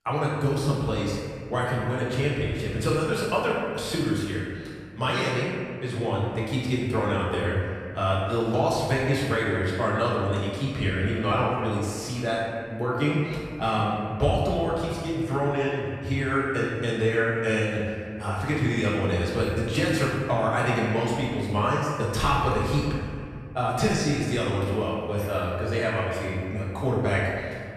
I want to go someplace where I can win a championship. And so, there's other suitors here. Miami is one that keeps getting thrown out there. Uh, The Las Vegas Raiders are another one that you keep hearing, even though I don't really see that working. Um, Baltimore keeps getting thrown in here and and there, and. I uh, forget who the other one is, but the Jets are, are I think, in most people's minds, the top of the heap. Uh, Tennessee is the other one as well, with because uh, they have obviously a you know, quarterback,